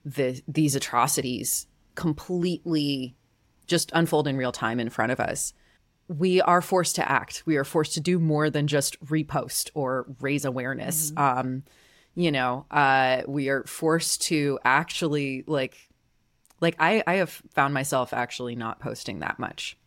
the, these atrocities completely just unfold in real time in front of us we are forced to act we are forced to do more than just repost or raise awareness mm-hmm. um, you know uh, we are forced to actually like like I, I have found myself actually not posting that much